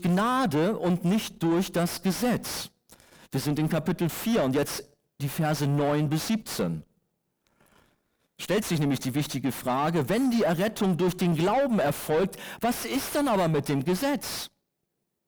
Gnade und nicht durch das Gesetz. Wir sind in Kapitel 4 und jetzt die Verse 9 bis 17. Stellt sich nämlich die wichtige Frage, wenn die Errettung durch den Glauben erfolgt, was ist dann aber mit dem Gesetz?